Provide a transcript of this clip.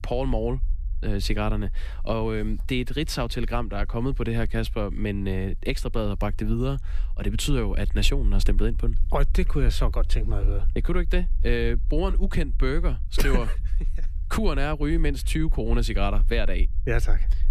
Paul Mall og øh, det er et Ritzau-telegram, der er kommet på det her, Kasper, men øh, ekstrabladet har bragt det videre, og det betyder jo, at nationen har stemt ind på den. Og det kunne jeg så godt tænke mig at høre. Det kunne du ikke det. Øh, Bruger en ukendt burger, skriver. ja. Kuren er at ryge mindst 20 coronacigaretter hver dag. Ja, tak.